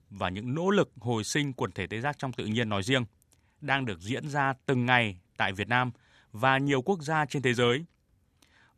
và những nỗ lực hồi sinh quần thể tê giác trong tự nhiên nói riêng đang được diễn ra từng ngày tại Việt Nam và nhiều quốc gia trên thế giới